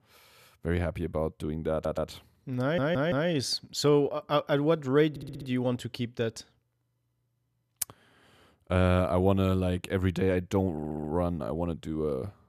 very happy about doing that nice so uh, at what rate do you want to keep that? Uh, I wanna like every day. I don't run. I wanna do uh